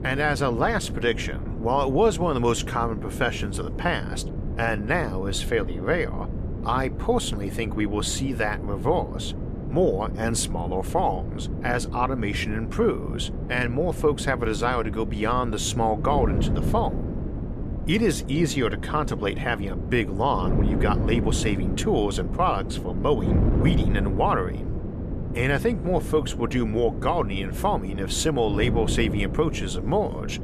And as a last prediction, while it was one of the most common professions of the past, and now is fairly rare, I personally think we will see that reverse more and smaller farms as automation improves, and more folks have a desire to go beyond the small garden to the farm. It is easier to contemplate having a big lawn when you've got label saving tools and products for mowing, weeding, and watering. And I think more folks will do more gardening and farming if similar label saving approaches emerge.